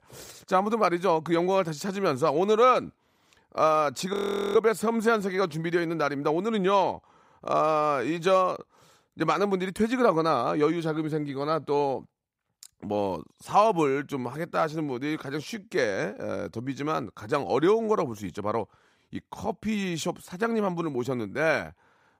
자 아무튼 말이죠. 그 영광을 다시 찾으면서 오늘은 직업의 섬세한 세계가 준비되어 있는 날입니다. 오늘은요. 이제 많은 분들이 퇴직을 하거나 여유 자금이 생기거나 또뭐 사업을 좀 하겠다 하시는 분들이 가장 쉽게 더비지만 가장 어려운 거라 고볼수 있죠. 바로 이 커피숍 사장님 한 분을 모셨는데,